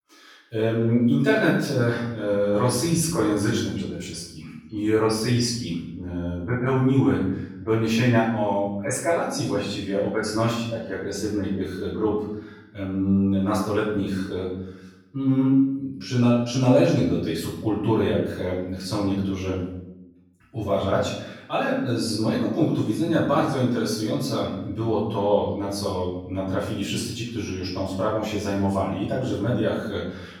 Internet rosyjskojęzyczny przede wszystkim i rosyjski wypełniły doniesienia o eskalacji właściwie obecności takiej agresywnej tych grup nastoletnich, przyna- przynależnych do tej subkultury, jak chcą niektórzy Uważać, ale z mojego punktu widzenia bardzo interesujące było to, na co natrafili wszyscy ci, którzy już tą sprawą się zajmowali, także w mediach